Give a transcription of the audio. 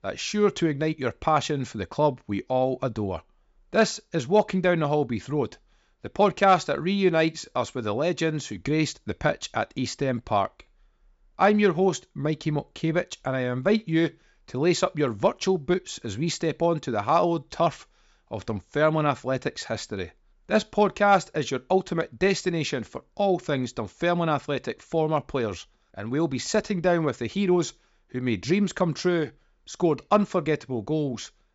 that's sure to ignite your passion for the club we all adore. This is Walking Down the Holbeath Road. The podcast that reunites us with the legends who graced the pitch at East End Park. I'm your host, Mikey Mokkevich, and I invite you to lace up your virtual boots as we step onto the hallowed turf of Dunfermline Athletics history. This podcast is your ultimate destination for all things Dunfermline Athletic former players, and we'll be sitting down with the heroes who made dreams come true, scored unforgettable goals,